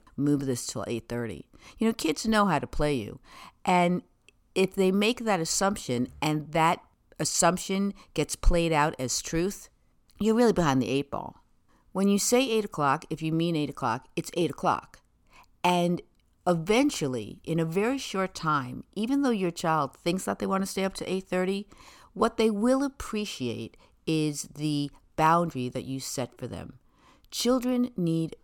move this till eight thirty you know kids know how to play you and if they make that assumption and that assumption gets played out as truth you're really behind the eight ball when you say eight o'clock if you mean eight o'clock it's eight o'clock and eventually in a very short time even though your child thinks that they want to stay up to 8:30 what they will appreciate is the boundary that you set for them. Children need